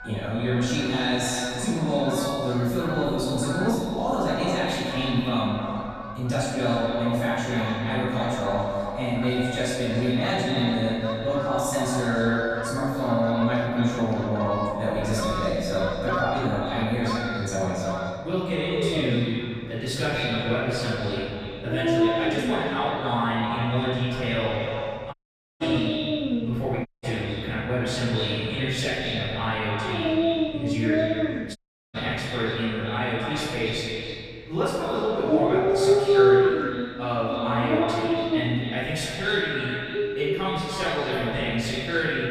you know your machine has consumables the refillable of those consumables all those ideas actually came from Industrial, manufacturing, agricultural, and they've just been reimagined in the low cost sensor, smartphone, microcontroller world that we exist in today. So they're probably the pioneers in some ways. We'll get into a discussion of WebAssembly eventually. I just want to outline in more detail before we can to kind of WebAssembly intersecting with IoT because you're an expert in the IoT space. Let's talk a little bit more about the security of IoT. And I think security encompasses several different things. Security